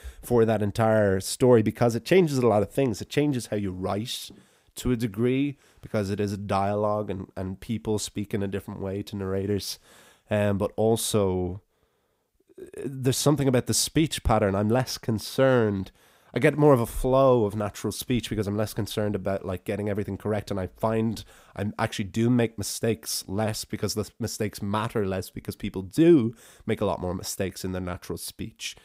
for that entire story because it changes a lot of things. It changes how you write to a degree because it is a dialogue and, and people speak in a different way to narrators. Um, but also, there's something about the speech pattern I'm less concerned. I get more of a flow of natural speech because I'm less concerned about like getting everything correct, and I find I actually do make mistakes less because the mistakes matter less because people do make a lot more mistakes in their natural speech